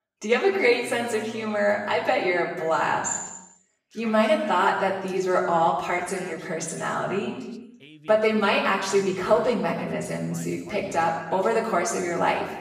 do you have a great sense of humor i bet you're a blast you might have thought that these were all parts of your personality, but they might actually be coping mechanisms you've picked up over the course of your life.